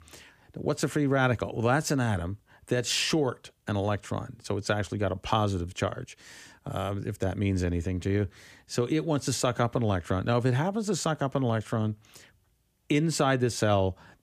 Now, what's a free radical? Well, that's an atom that's short an electron. So it's actually got a positive charge, uh, if that means anything to you. So it wants to suck up an electron. Now, if it happens to suck up an electron, Inside the cell,